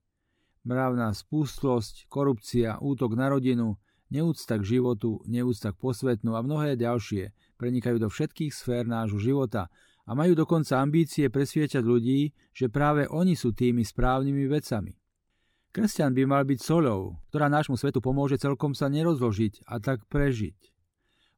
Mravná spustlosť, korupcia, útok na rodinu neúcta k životu, neúcta k posvetnú a mnohé ďalšie prenikajú do všetkých sfér nášho života a majú dokonca ambície presviečať ľudí, že práve oni sú tými správnymi vecami. Kresťan by mal byť solou, ktorá nášmu svetu pomôže celkom sa nerozložiť a tak prežiť.